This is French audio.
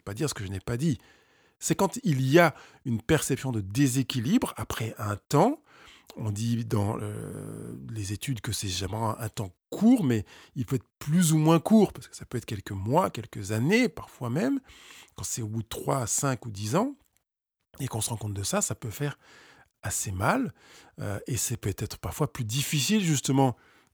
pas dire ce que je n'ai pas dit. C'est quand il y a une perception de déséquilibre après un temps. On dit dans le, les études que c'est généralement un, un temps court, mais il peut être plus ou moins court, parce que ça peut être quelques mois, quelques années, parfois même, quand c'est au bout de 3, 5 ou 10 ans, et qu'on se rend compte de ça, ça peut faire assez mal, euh, et c'est peut-être parfois plus difficile justement